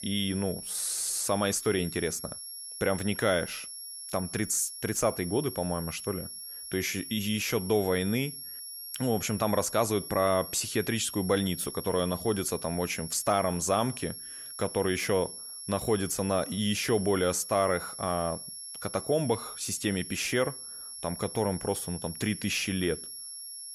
и, ну, сама история интересная. Прям вникаешь, там 30-е годы, по-моему, что ли, то есть еще до войны. Ну, в общем, там рассказывают про психиатрическую больницу, которая находится там очень в старом замке, который еще находится на еще более старых катакомбах в системе пещер, там которым просто, ну, там 3000 лет.